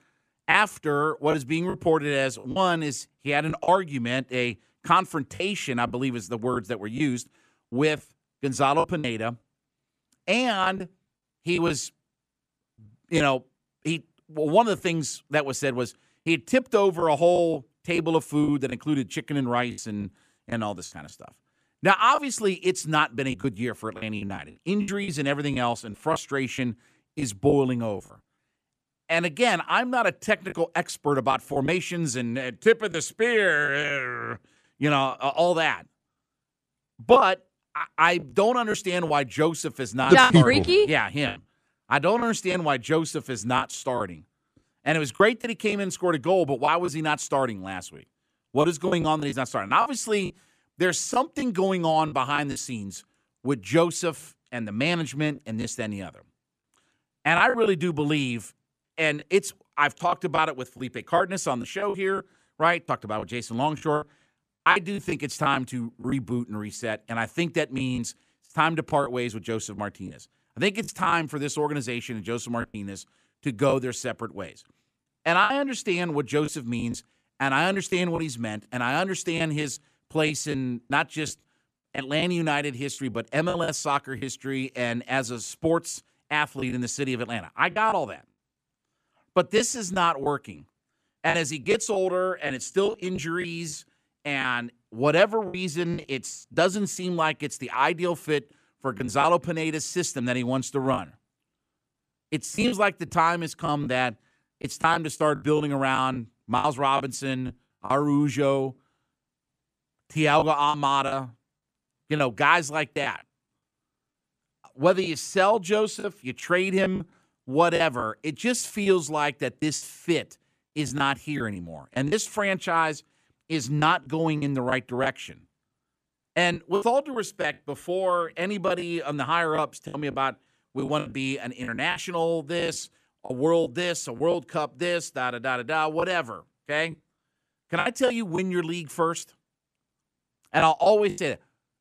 after what is being reported as one is he had an argument, a confrontation, I believe is the words that were used with Gonzalo Pineda. And he was, you know, he. Well, one of the things that was said was he had tipped over a whole table of food that included chicken and rice and, and all this kind of stuff. Now, obviously, it's not been a good year for Atlanta United. Injuries and everything else and frustration. Is boiling over. And again, I'm not a technical expert about formations and uh, tip of the spear, uh, you know, uh, all that. But I, I don't understand why Joseph is not starting. Yeah, him. I don't understand why Joseph is not starting. And it was great that he came in and scored a goal, but why was he not starting last week? What is going on that he's not starting? And obviously, there's something going on behind the scenes with Joseph and the management and this, and the other. And I really do believe, and it's I've talked about it with Felipe Cardinus on the show here, right? Talked about it with Jason Longshore. I do think it's time to reboot and reset. And I think that means it's time to part ways with Joseph Martinez. I think it's time for this organization and Joseph Martinez to go their separate ways. And I understand what Joseph means, and I understand what he's meant, and I understand his place in not just Atlanta United history, but MLS soccer history and as a sports. Athlete in the city of Atlanta. I got all that. But this is not working. And as he gets older and it's still injuries and whatever reason, it's doesn't seem like it's the ideal fit for Gonzalo Pineda's system that he wants to run. It seems like the time has come that it's time to start building around Miles Robinson, Arujo, Tiago Amada, you know, guys like that whether you sell joseph you trade him whatever it just feels like that this fit is not here anymore and this franchise is not going in the right direction and with all due respect before anybody on the higher ups tell me about we want to be an international this a world this a world cup this da da da da da whatever okay can i tell you win your league first and i'll always say that.